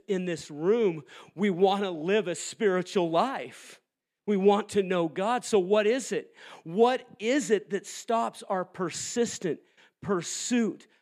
in this room, we want to live a spiritual life. We want to know God. So, what is it? What is it that stops our persistent pursuit